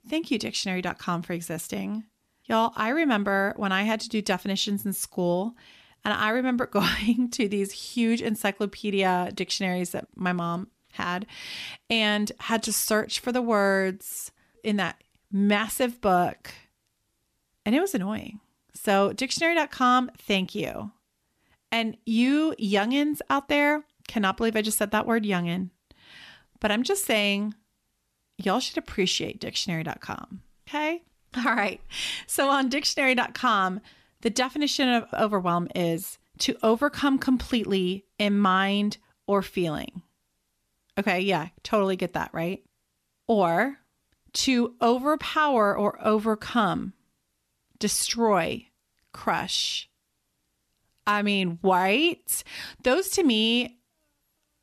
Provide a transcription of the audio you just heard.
thank you, dictionary.com, for existing. Y'all, I remember when I had to do definitions in school, and I remember going to these huge encyclopedia dictionaries that my mom had and had to search for the words in that massive book, and it was annoying. So, dictionary.com, thank you. And you youngins out there, cannot believe I just said that word, youngin'. But I'm just saying, y'all should appreciate dictionary.com. Okay? All right. So on dictionary.com, the definition of overwhelm is to overcome completely in mind or feeling. Okay? Yeah, totally get that, right? Or to overpower or overcome, destroy, crush, I mean, white. those to me,